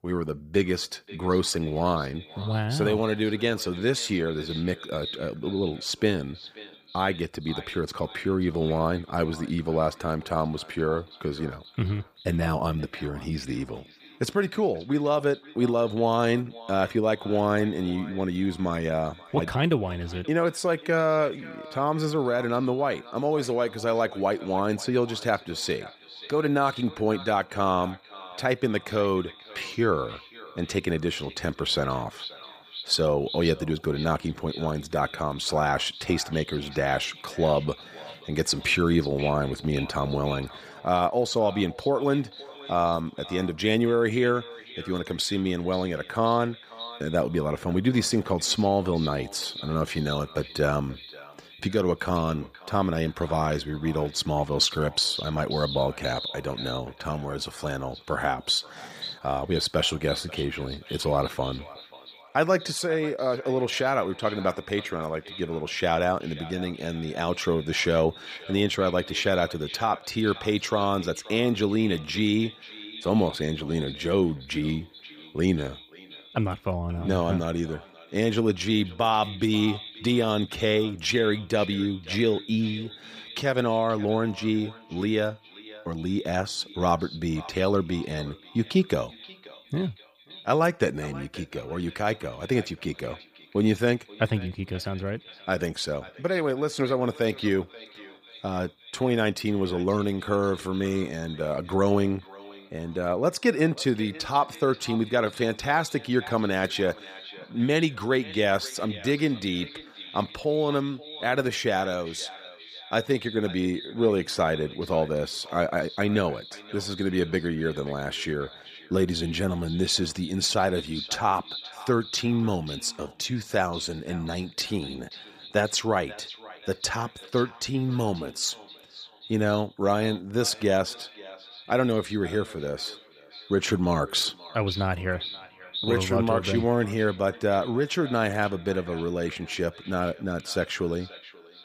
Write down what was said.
We were the biggest grossing wine. Wow So they want to do it again. So this year there's a mix, uh, a little spin. I get to be the pure. It's called pure evil wine. I was the evil last time Tom was pure because you know mm-hmm. and now I'm the pure and he's the evil. It's pretty cool. We love it. We love wine. Uh, if you like wine and you, you want to use my uh, what my, kind of wine is it? You know it's like uh, Tom's is a red and I'm the white. I'm always the white because I like white wine, so you'll just have to see. Go to knockingpoint.com, type in the code PURE and take an additional 10% off. So all you have to do is go to knockingpointwines.com slash tastemakers dash club and get some pure evil wine with me and Tom Welling. Uh, also, I'll be in Portland um, at the end of January here. If you want to come see me and Welling at a con, that would be a lot of fun. We do these things called Smallville Nights. I don't know if you know it, but um, if you go to a con, Tom and I improvise. We read old Smallville scripts. I might wear a bald cap. I don't know. Tom wears a flannel, perhaps. Uh, we have special guests occasionally. It's a lot of fun. I'd like to say a, a little shout out. We were talking about the Patreon. I'd like to give a little shout out in the beginning and the outro of the show. In the intro, I'd like to shout out to the top tier patrons. That's Angelina G. It's almost Angelina Joe G. Lena. I'm not following that one. No, way. I'm not either. Angela G. Bob B. Dion K, Jerry W, Jill E, Kevin R, Lauren G, Leah, or Lee S, Robert B, Taylor B, and Yukiko. Yeah. I like that name, Yukiko, or Yukiko. I think it's Yukiko. Wouldn't you think? I think Yukiko sounds right. I think so. But anyway, listeners, I want to thank you. Uh, 2019 was a learning curve for me and a uh, growing. And uh, let's get into the top 13. We've got a fantastic year coming at you. Many great guests. I'm digging deep. I'm pulling them out of the shadows. I think you're going to be really excited with all this. I, I I know it. This is going to be a bigger year than last year, ladies and gentlemen. This is the inside of you top 13 moments of 2019. That's right, the top 13 moments. You know, Ryan, this guest. I don't know if you were here for this, Richard Marks. I was not here. Well, Richard, and Mark, you weren't here, but uh, Richard and I have a bit of a relationship—not not sexually.